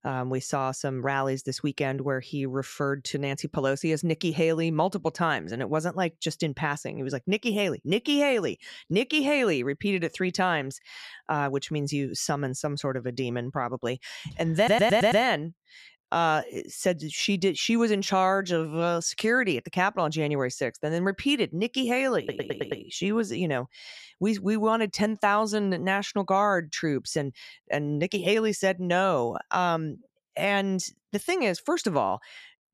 Um, we saw some rallies this weekend where he referred to Nancy Pelosi as Nikki Haley multiple times, and it wasn't like just in passing. He was like Nikki Haley, Nikki Haley, Nikki Haley, repeated it three times, uh, which means you summon some sort of a demon probably. And then uh, said she did. She was in charge of uh, security at the Capitol on January sixth, and then repeated Nikki Haley. She was, you know, we we wanted ten thousand National Guard troops, and and Nikki Haley said no. Um, and the thing is, first of all,